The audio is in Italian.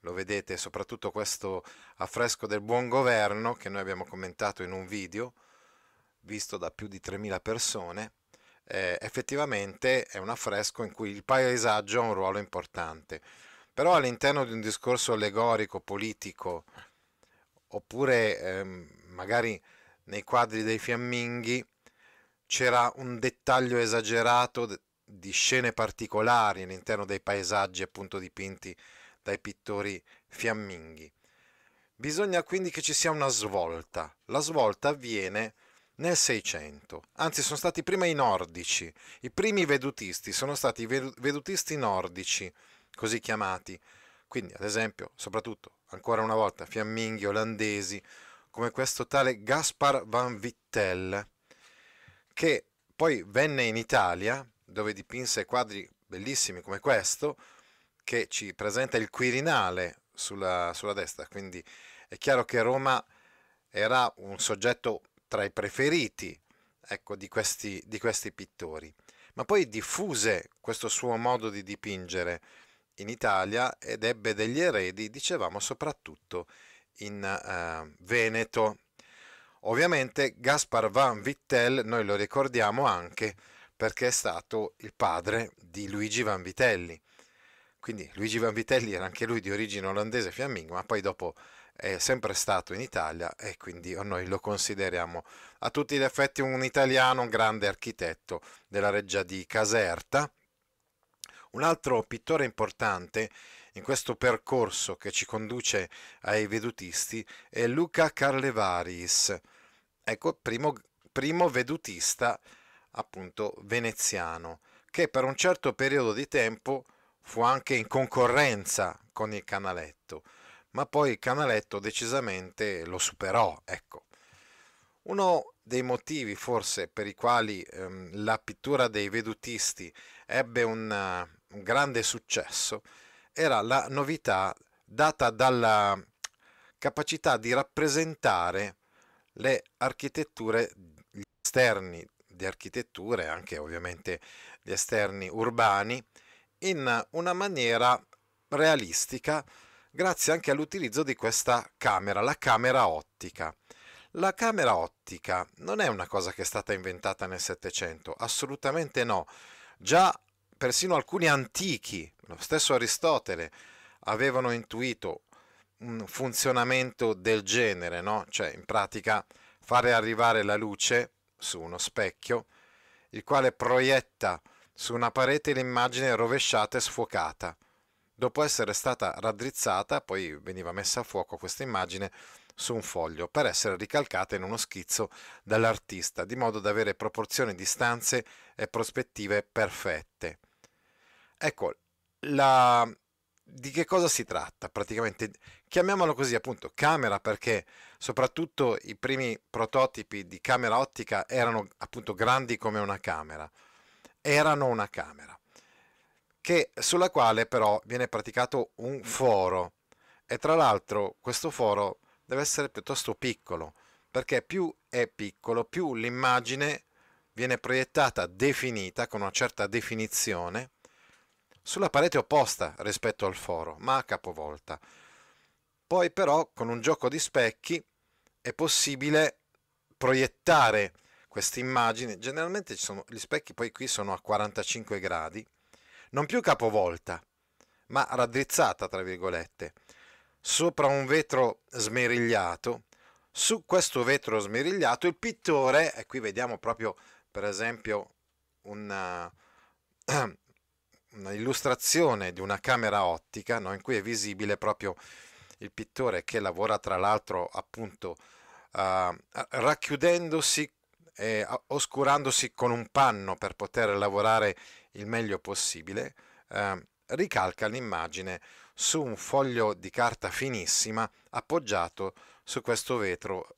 lo vedete, soprattutto questo affresco del buon governo che noi abbiamo commentato in un video visto da più di 3000 persone. Eh, effettivamente è un affresco in cui il paesaggio ha un ruolo importante però all'interno di un discorso allegorico politico oppure ehm, magari nei quadri dei fiamminghi c'era un dettaglio esagerato di scene particolari all'interno dei paesaggi appunto dipinti dai pittori fiamminghi bisogna quindi che ci sia una svolta la svolta avviene nel Seicento, anzi, sono stati prima i nordici i primi vedutisti sono stati i vedutisti nordici, così chiamati quindi, ad esempio, soprattutto ancora una volta fiamminghi olandesi, come questo tale Gaspar van Wittel, che poi venne in Italia, dove dipinse quadri bellissimi come questo, che ci presenta il Quirinale sulla, sulla destra. Quindi, è chiaro che Roma era un soggetto. Tra i preferiti, ecco di questi, di questi pittori, ma poi diffuse questo suo modo di dipingere in Italia ed ebbe degli eredi, dicevamo, soprattutto in uh, Veneto. Ovviamente Gaspar Van Vittel noi lo ricordiamo anche perché è stato il padre di Luigi Van Vitelli, quindi Luigi Van Vitelli era anche lui di origine olandese-fiammingo, ma poi dopo è sempre stato in Italia e quindi noi lo consideriamo a tutti gli effetti un italiano un grande architetto della reggia di Caserta. Un altro pittore importante in questo percorso che ci conduce ai vedutisti è Luca Carlevaris, ecco primo, primo vedutista appunto veneziano che per un certo periodo di tempo fu anche in concorrenza con il canaletto ma poi Canaletto decisamente lo superò. Ecco. Uno dei motivi forse per i quali la pittura dei vedutisti ebbe un grande successo era la novità data dalla capacità di rappresentare le architetture, gli esterni di architetture, anche ovviamente gli esterni urbani, in una maniera realistica, grazie anche all'utilizzo di questa camera, la camera ottica. La camera ottica non è una cosa che è stata inventata nel Settecento, assolutamente no. Già persino alcuni antichi, lo stesso Aristotele, avevano intuito un funzionamento del genere, no? cioè in pratica fare arrivare la luce su uno specchio, il quale proietta su una parete l'immagine rovesciata e sfocata. Dopo essere stata raddrizzata, poi veniva messa a fuoco questa immagine su un foglio per essere ricalcata in uno schizzo dall'artista, di modo da avere proporzioni, distanze e prospettive perfette. Ecco, la... di che cosa si tratta? Praticamente, chiamiamolo così appunto, camera, perché soprattutto i primi prototipi di camera ottica erano appunto grandi come una camera. Erano una camera. Che sulla quale però viene praticato un foro e tra l'altro questo foro deve essere piuttosto piccolo perché più è piccolo più l'immagine viene proiettata definita con una certa definizione sulla parete opposta rispetto al foro ma a capovolta poi però con un gioco di specchi è possibile proiettare queste immagini generalmente ci sono gli specchi poi qui sono a 45 gradi non più capovolta, ma raddrizzata, tra virgolette, sopra un vetro smerigliato, su questo vetro smerigliato il pittore, e qui vediamo proprio per esempio un'illustrazione di una camera ottica, no? in cui è visibile proprio il pittore che lavora tra l'altro appunto uh, racchiudendosi e oscurandosi con un panno per poter lavorare il meglio possibile, eh, ricalca l'immagine su un foglio di carta finissima appoggiato su questo vetro